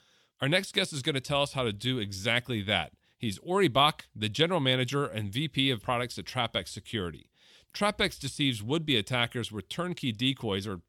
Our next guest is going to tell us how to do exactly that. He's Ori Bach, the general manager and VP of products at Trapex Security. Trapex deceives would be attackers with turnkey decoys or